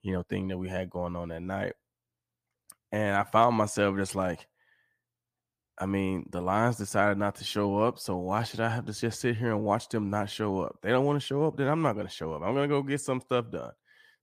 you know thing that we had going on that night and i found myself just like I mean, the Lions decided not to show up. So why should I have to just sit here and watch them not show up? They don't want to show up. Then I'm not going to show up. I'm going to go get some stuff done.